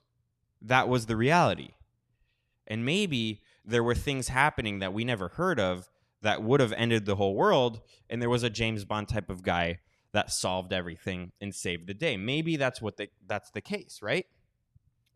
that was the reality and maybe there were things happening that we never heard of that would have ended the whole world and there was a james bond type of guy that solved everything and saved the day maybe that's what they, that's the case right